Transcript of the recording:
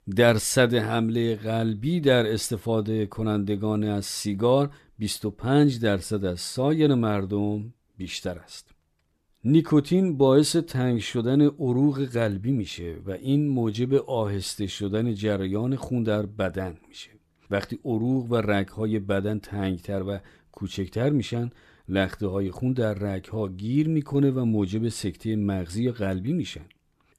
درصد حمله قلبی در استفاده کنندگان از سیگار 25 درصد از سایر مردم بیشتر است. نیکوتین باعث تنگ شدن عروق قلبی میشه و این موجب آهسته شدن جریان خون در بدن میشه. وقتی عروق و رگهای بدن تنگتر و کوچکتر میشن، لخته های خون در رگها گیر میکنه و موجب سکته مغزی قلبی میشن.